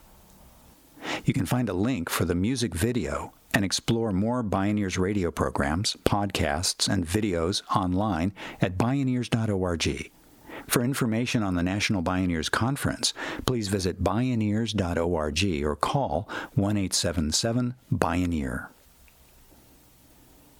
You can find a link for the music video and explore more Bioneers radio programs, podcasts, and videos online at bioneers.org. For information on the National Bioneers Conference, please visit bioneers.org or call 1-877-BIONEER.